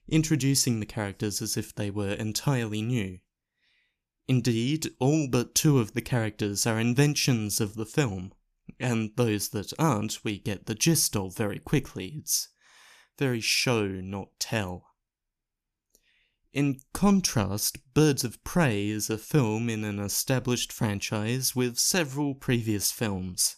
introducing the characters as if they were entirely new. Indeed, all but two of the characters are inventions of the film, and those that aren't we get the gist of very quickly. It's very show, not tell. In contrast, Birds of Prey is a film in an established franchise with several previous films.